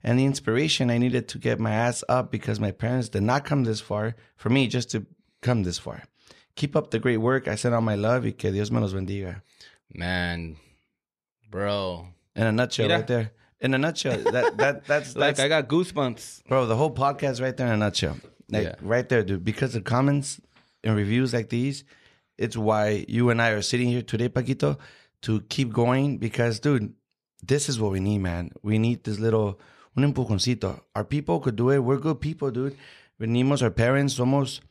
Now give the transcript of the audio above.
and the inspiration I needed to get my ass up because my parents did not come this far for me just to come this far. Keep up the great work. I send all my love. Y que Dios me los bendiga. Man. Bro. In a nutshell it right I- there. In a nutshell. that, that, that's, that's like I got goosebumps. Bro, the whole podcast right there in a nutshell. Like yeah. right there, dude. Because of comments and reviews like these, it's why you and I are sitting here today, paquito, to keep going. Because, dude, this is what we need, man. We need this little un empujoncito. Our people could do it. We're good people, dude. Venimos, our parents, somos